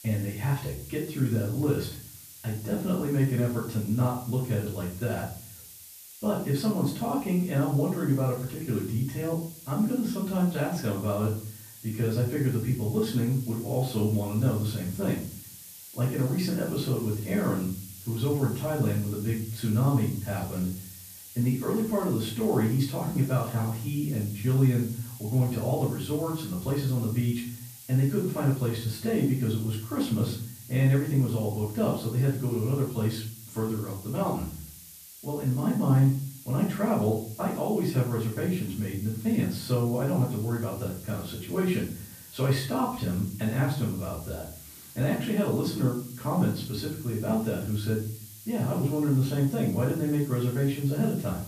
and they have to get through that list. I definitely make an effort to not look at it like that. But if someone's talking and I'm wondering about a particular detail, I'm going to sometimes ask them about it because I figure the people listening would also want to know the same thing. Like in a recent episode with Aaron, who was over in Thailand when the big tsunami happened. In the early part of the story, he's talking about how he and Jillian were going to all the resorts and the places on the beach, and they couldn't find a place to stay because it was Christmas and everything was all booked up. So they had to go to another place further up the mountain. Well, in my mind, when I travel, I always have reservations made in advance, so I don't have to worry about that kind of situation. So I stopped him and asked him about that. And I actually had a listener comment specifically about that who said, yeah, I was wondering the same thing. Why didn't they make reservations ahead of time?